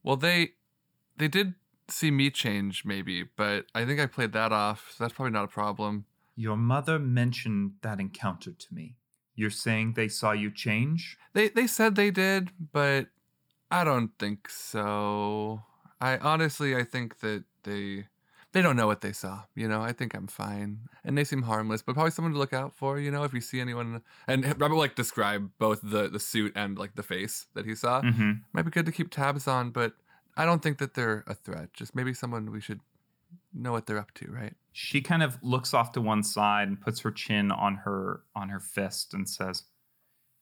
well, they they did see me change, maybe. But I think I played that off. So that's probably not a problem. Your mother mentioned that encounter to me. You're saying they saw you change? They they said they did, but I don't think so. I honestly I think that they they don't know what they saw. You know, I think I'm fine and they seem harmless, but probably someone to look out for, you know, if you see anyone and Robert will, like describe both the the suit and like the face that he saw, mm-hmm. might be good to keep tabs on, but I don't think that they're a threat. Just maybe someone we should Know what they're up to, right? She kind of looks off to one side and puts her chin on her on her fist and says,